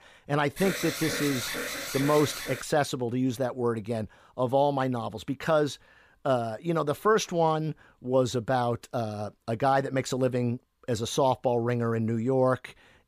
and i think that this is the most accessible to use that word again of all my novels because uh you know the first one was about uh a guy that makes a living as a softball ringer in new york